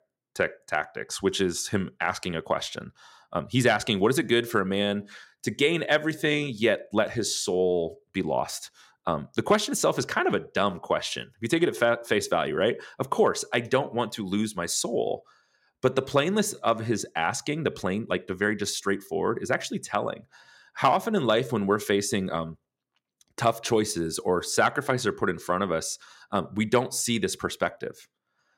t- tactics, which is him asking a question. Um, he's asking, What is it good for a man to gain everything yet let his soul be lost? Um, the question itself is kind of a dumb question. If you take it at fa- face value, right? Of course, I don't want to lose my soul. But the plainness of his asking, the plain, like the very just straightforward, is actually telling. How often in life when we're facing, um, Tough choices or sacrifices are put in front of us. Um, we don't see this perspective.